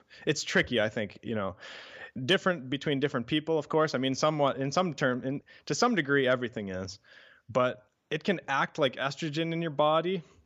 it's tricky, I think. You know. Different between different people, of course. I mean, somewhat in some term in to some degree everything is, but it can act like estrogen in your body